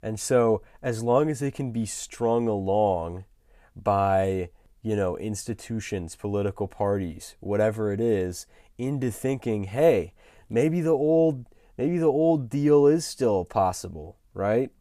And so, as long as they can be strung along by you know institutions, political parties, whatever it is, into thinking, hey, maybe the old maybe the old deal is still possible, right?